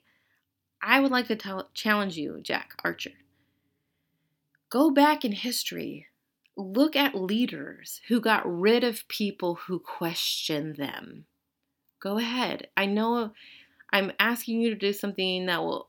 i would like to tell- challenge you jack archer go back in history look at leaders who got rid of people who questioned them Go ahead. I know I'm asking you to do something that will